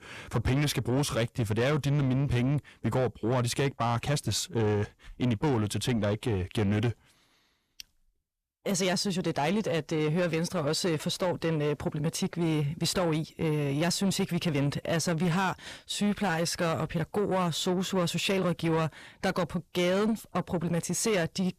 For pengene skal bruges rigtigt, for det er jo dine og mine penge, vi går og bruger, og de skal ikke bare kastes ind i bålet til ting, der ikke giver nytte. Altså jeg synes jo det er dejligt at uh, høre Venstre også uh, forstår den uh, problematik vi, vi står i. Uh, jeg synes ikke vi kan vente. Altså, vi har sygeplejersker og pædagoger, SOSU og socialrådgivere, der går på gaden og problematiserer de